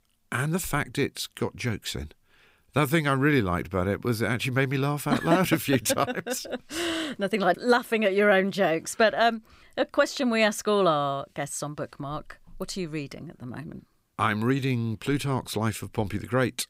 and the fact it's got jokes in. The thing I really liked about it was it actually made me laugh out loud a few times. Nothing like laughing at your own jokes. But um, a question we ask all our guests on Bookmark, what are you reading at the moment? I'm reading Plutarch's Life of Pompey the Great